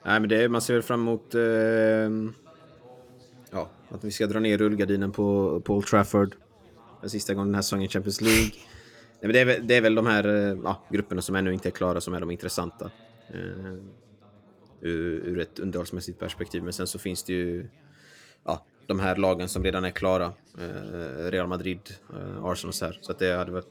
Nej, men det, man ser fram emot... Eh... Ja, att vi ska dra ner rullgardinen på Paul Trafford Den sista gången den här säsongen i Champions League. Nej, men det, är, det är väl de här ja, grupperna som ännu inte är klara som är de intressanta. Eh, ur, ur ett underhållsmässigt perspektiv. Men sen så finns det ju ja, de här lagen som redan är klara. Eh, Real Madrid, eh, Arsenal och så här. Så att det hade